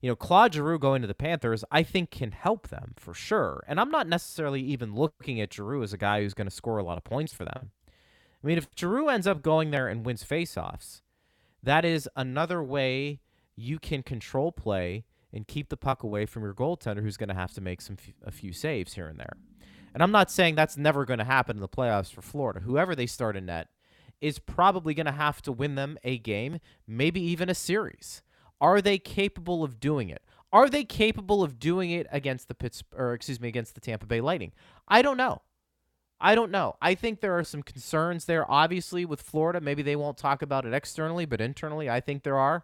You know, Claude Giroux going to the Panthers, I think, can help them for sure. And I'm not necessarily even looking at Giroux as a guy who's going to score a lot of points for them. I mean, if Giroux ends up going there and wins faceoffs, that is another way you can control play and keep the puck away from your goaltender, who's going to have to make some f- a few saves here and there. And I'm not saying that's never going to happen in the playoffs for Florida, whoever they start in net. Is probably gonna have to win them a game, maybe even a series. Are they capable of doing it? Are they capable of doing it against the Pittsburgh, or excuse me, against the Tampa Bay Lightning? I don't know. I don't know. I think there are some concerns there, obviously, with Florida. Maybe they won't talk about it externally, but internally, I think there are.